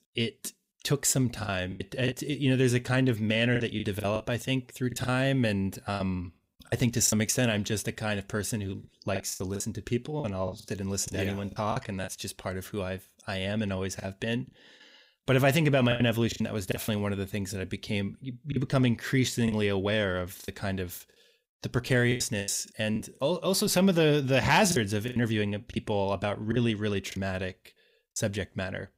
It Took some time. It, it, it, you know, there's a kind of manner that you develop, I think, through time, and um, I think to some extent, I'm just the kind of person who likes to listen to people, and I'll sit and listen to yeah. anyone talk, and that's just part of who i I am and always have been. But if I think about my own evolution, that was definitely one of the things that I became. You, you become increasingly aware of the kind of the precariousness, and also some of the the hazards of interviewing people about really, really traumatic subject matter